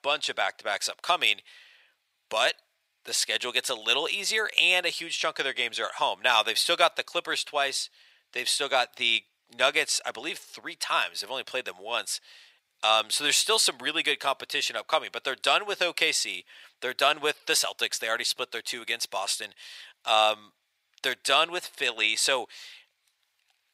bunch of back-to-backs upcoming but the schedule gets a little easier and a huge chunk of their games are at home now they've still got the clippers twice they've still got the nuggets i believe three times they've only played them once um, so there's still some really good competition upcoming but they're done with okc they're done with the celtics they already split their two against boston um they're done with Philly. So